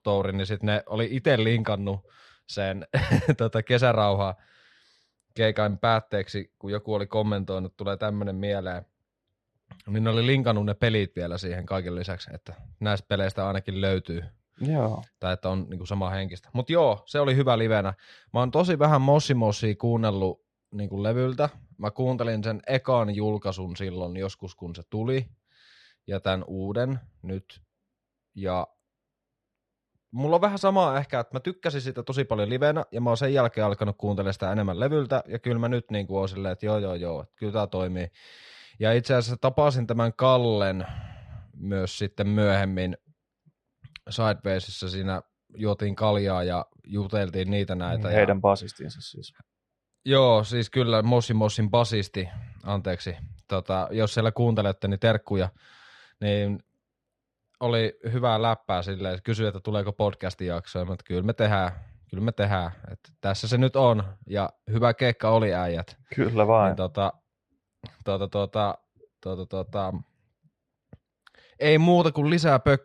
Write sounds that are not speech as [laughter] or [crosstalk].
Tour, niin sitten ne oli itse linkannut sen kesärauha, [laughs] tuota, kesärauhaa keikan päätteeksi, kun joku oli kommentoinut, tulee tämmöinen mieleen. Minä oli linkannut ne pelit vielä siihen kaiken lisäksi, että näistä peleistä ainakin löytyy, joo. tai että on niin sama henkistä. Mutta joo, se oli hyvä livenä. Mä oon tosi vähän mossi, mossi kuunnellut niin kuin levyltä. Mä kuuntelin sen ekan julkaisun silloin joskus, kun se tuli, ja tämän uuden nyt. Ja mulla on vähän samaa ehkä, että mä tykkäsin sitä tosi paljon livenä, ja mä oon sen jälkeen alkanut kuuntelemaan sitä enemmän levyltä, ja kyllä mä nyt niin kuin oon silleen, että joo, joo, joo, että kyllä tämä toimii. Ja itse asiassa tapasin tämän Kallen myös sitten myöhemmin Sidewaysissa siinä juotiin kaljaa ja juteltiin niitä näitä. Heidän ja... siis. Joo, siis kyllä Mossi Mossin basisti, anteeksi, tota, jos siellä kuuntelette, niin terkkuja, niin oli hyvää läppää silleen, että kysyi, että tuleeko podcastin jaksoja. mutta kyllä me tehdään, kyllä me tehdään. tässä se nyt on, ja hyvä keikka oli äijät. Kyllä vain. Niin, tota, Tuota, tuota, tuota, tuota. Ei muuta kuin lisää